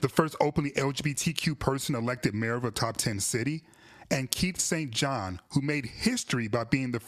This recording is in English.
the first openly LGBTQ person elected mayor of a top 10 city, and Keith St. John, who made history by being the